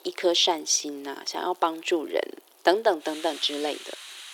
一颗善心呐、啊，想要帮助人，等等等等之类的